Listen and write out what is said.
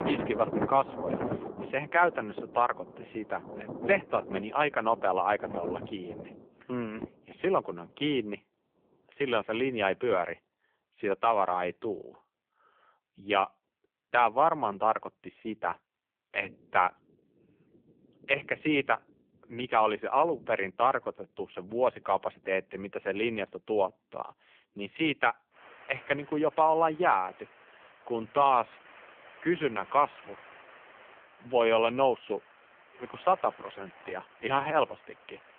iski vasten kasvoja, niin sehän käytännössä tarkoitti sitä, että tehtaat meni aika nopealla aikataululla kiinni. Hmm. Ja silloin kun on kiinni, silloin se linja ei pyöri, siitä tavaraa ei tuu. Ja tämä varmaan tarkoitti sitä, että ehkä siitä, mikä oli se alunperin tarkoitettu, se vuosikapasiteetti, mitä se linjasta tuottaa, niin siitä ehkä niin kuin jopa ollaan jääty, kun taas kysynnän kasvu voi olla noussut niinku 100 prosenttia ihan helpostikin